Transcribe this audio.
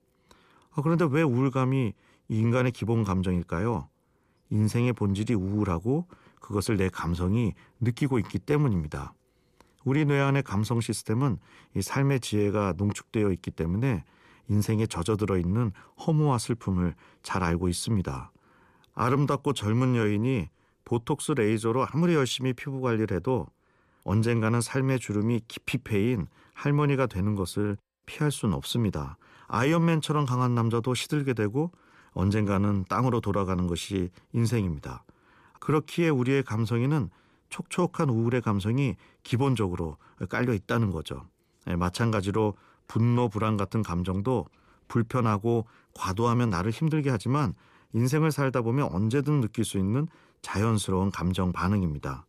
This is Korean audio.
그런데 왜 우울감이 인간의 기본 감정일까요? 인생의 본질이 우울하고 그것을 내 감성이 느끼고 있기 때문입니다. 우리 뇌안의 감성 시스템은 삶의 지혜가 농축되어 있기 때문에 인생에 젖어들어 있는 허무와 슬픔을 잘 알고 있습니다. 아름답고 젊은 여인이 보톡스 레이저로 아무리 열심히 피부 관리를 해도 언젠가는 삶의 주름이 깊이 패인 할머니가 되는 것을 피할 수는 없습니다. 아이언맨처럼 강한 남자도 시들게 되고 언젠가는 땅으로 돌아가는 것이 인생입니다. 그렇기에 우리의 감성에는 촉촉한 우울의 감성이 기본적으로 깔려 있다는 거죠. 마찬가지로 분노 불안 같은 감정도 불편하고 과도하면 나를 힘들게 하지만 인생을 살다 보면 언제든 느낄 수 있는 자연스러운 감정 반응입니다.